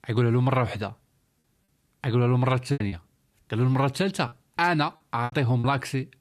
غايقول له مره واحده غايقول له مرة الثانيه قال له المره الثالثه انا اعطيهم لاكسي